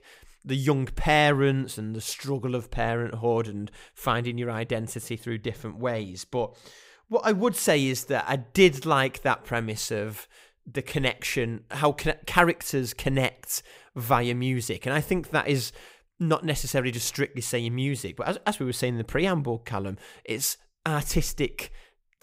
the young parents, and the struggle of parenthood and finding your identity through different ways. But what I would say is that I did like that premise of the connection, how con- characters connect. Via music, and I think that is not necessarily just strictly saying music, but as, as we were saying in the preamble column, it's artistic